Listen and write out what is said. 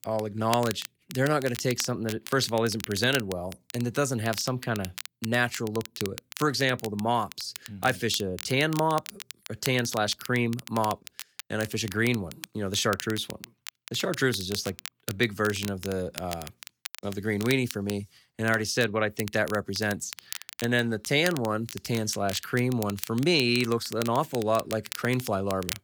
all acknowledge they're not going to take something that, first of all, isn't presented well and that doesn't have some kind of Natural look to it. For example, the mops. Mm-hmm. I fish a tan mop, a tan slash cream mop, and I fish a green one. You know, the chartreuse one. The chartreuse is just like a big version of the uh of the green weenie for me. And I already said what I think that represents. And then the tan one, the tan slash cream one, for me looks an awful lot like a crane fly larva.